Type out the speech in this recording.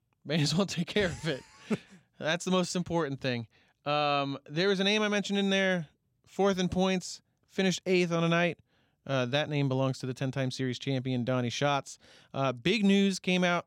may as well take care of it. That's the most important thing. Um, there was a name I mentioned in there fourth in points, finished eighth on a night. Uh, that name belongs to the ten-time series champion Donnie Shots. Uh, big news came out.